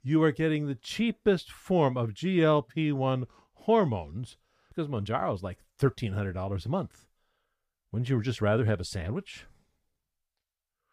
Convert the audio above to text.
you are getting the cheapest form of GLP 1 hormones because Manjaro is like $1,300 a month. Wouldn't you just rather have a sandwich?